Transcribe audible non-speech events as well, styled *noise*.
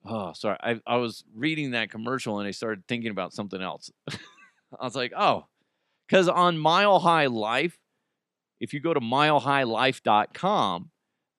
Oh, sorry. I, I was reading that commercial and I started thinking about something else. *laughs* I was like, oh, because on Mile High Life, if you go to milehighlife.com,